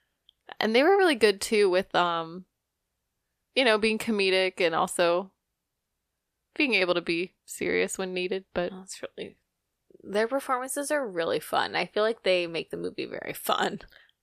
and they were really good too with um you know being comedic and also being able to be serious when needed but it's oh, really their performances are really fun i feel like they make the movie very fun